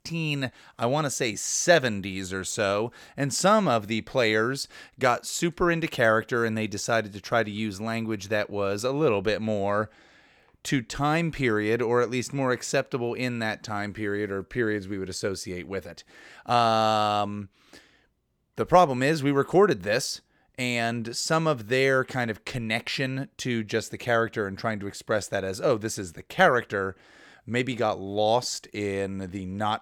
want to say '70s or so—and some of the players got super into character, and they decided to try to use language that was a little bit more to time period, or at least more acceptable in that time period or periods we would associate with it. Um, the problem is, we recorded this. And some of their kind of connection to just the character and trying to express that as, oh, this is the character, maybe got lost in the